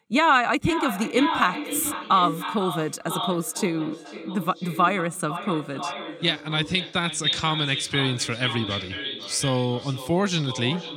Yeah, I think of the impacts of COVID as opposed to the the virus of COVID. Yeah, and I think that's a common experience for everybody. So unfortunately,